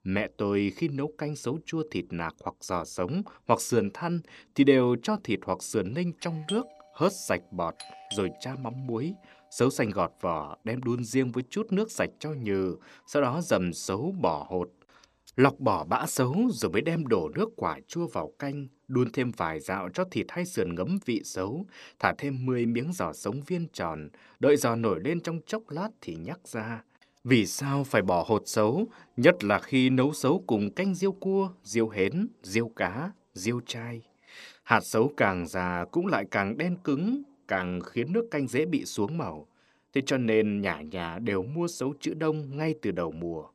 mẹ tôi khi nấu canh sấu chua thịt nạc hoặc giò sống hoặc sườn thăn thì đều cho thịt hoặc sườn ninh trong nước hớt sạch bọt rồi cha mắm muối sấu xanh gọt vỏ đem đun riêng với chút nước sạch cho nhừ sau đó dầm sấu bỏ hột lọc bỏ bã xấu rồi mới đem đổ nước quả chua vào canh, đun thêm vài dạo cho thịt hay sườn ngấm vị xấu, thả thêm 10 miếng giò sống viên tròn, đợi giò nổi lên trong chốc lát thì nhắc ra. Vì sao phải bỏ hột xấu, nhất là khi nấu xấu cùng canh riêu cua, riêu hến, riêu cá, riêu chai. Hạt xấu càng già cũng lại càng đen cứng, càng khiến nước canh dễ bị xuống màu. Thế cho nên nhà nhà đều mua xấu chữ đông ngay từ đầu mùa